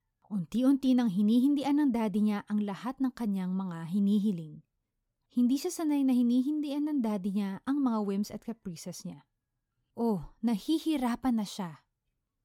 Unti-unti nang hinihindian ng daddy niya ang lahat ng kanyang mga hinihiling hindi siya sanay na hinihindian ng daddy niya ang mga whims at caprices niya. Oh, nahihirapan na siya.